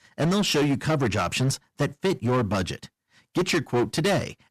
and they'll show you coverage options that fit your budget. Get your quote today